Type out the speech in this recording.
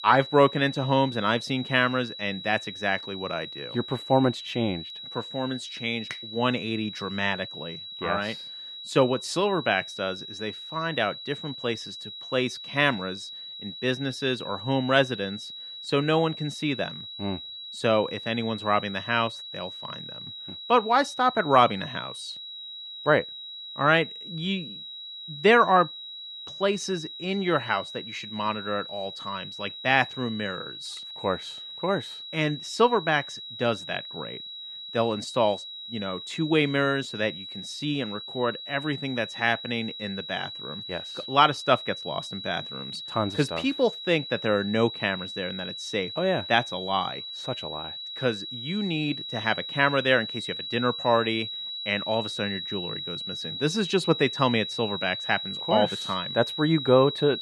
I've broken into homes and I've seen cameras, and that's exactly what I do. Your performance changed. Performance changed 180 dramatically. All yes. right. So what Silverbacks does is they find out different places to place cameras in businesses or home residents, so no one can see them. Mm. So if anyone's robbing the house, they'll find them. Mm. But why stop at robbing a house? Right. All right, you, there are places in your house that you should monitor at all times, like bathroom mirrors, of course, of course. And Silverback's does that great. They'll install, you know, two-way mirrors so that you can see and record everything that's happening in the bathroom. Yes. A lot of stuff gets lost in bathrooms. Tons of stuff. Cuz people think that there are no cameras there and that it's safe. Oh yeah. That's a lie. Such a lie. Cuz you need to have a camera there in case you have a dinner party. And all of a sudden, your jewelry goes missing. This is just what they tell me at Silverbacks happens all the time. That's where you go to